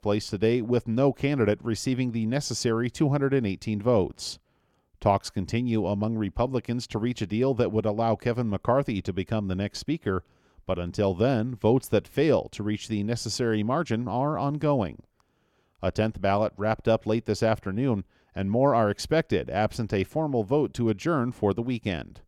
place today, with no candidate receiving the necessary 218 votes. Talks continue among Republicans to reach a deal that would allow Kevin McCarthy to become the next Speaker. But until then, votes that fail to reach the necessary margin are ongoing. A 10th ballot wrapped up late this afternoon, and more are expected absent a formal vote to adjourn for the weekend.